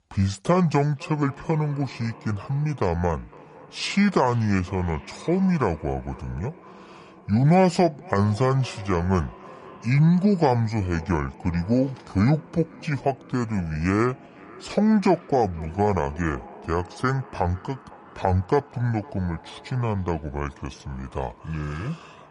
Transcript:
비슷한 정책을 펴는 곳이 있긴 합니다만, 시 단위에서는 처음이라고 하거든요. 윤화섭 안산시장은 인구 감소 해결 그리고 교육복지 확대를 위해 성적과 무관하게 대학생 반값, 반값 등록금을 추진한다고 밝혔습니다. 네.